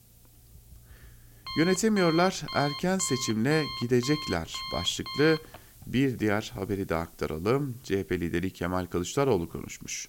Yönetemiyorlar, erken seçimle gidecekler başlıklı bir diğer haberi de aktaralım. CHP lideri Kemal Kılıçdaroğlu konuşmuş.